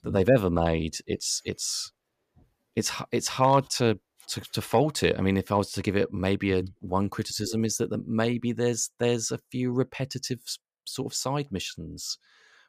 that they've ever made. It's it's it's it's hard to. To, to fault it i mean if i was to give it maybe a one criticism is that maybe there's there's a few repetitive sort of side missions